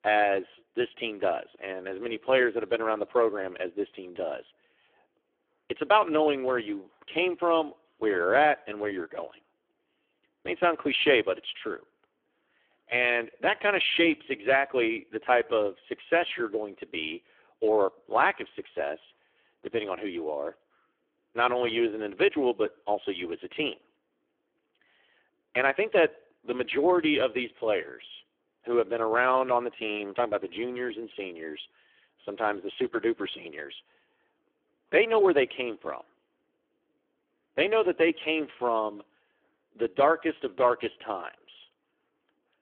as this team does and as many players that have been around the program as this team does. It's about knowing where you came from, where you're at and where you're going. It may sound cliché, but it's true. And that kind of shapes exactly the type of success you're going to be or lack of success, depending on who you are, not only you as an individual, but also you as a team. And I think that the majority of these players who have been around on the team, I'm talking about the juniors and seniors, sometimes the super duper seniors, they know where they came from. They know that they came from the darkest of darkest times.